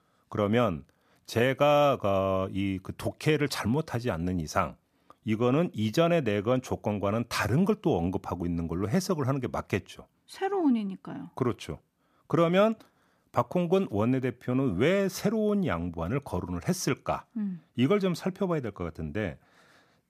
그러면 제가 이그 독해를 잘못하지 않는 이상 이거는 이전에 내건 조건과는 다른 걸또 언급하고 있는 걸로 해석을 하는 게 맞겠죠. 새로운이니까요. 그렇죠. 그러면 박홍근 원내대표는 왜 새로운 양보안을 거론을 했을까? 음. 이걸 좀 살펴봐야 될것 같은데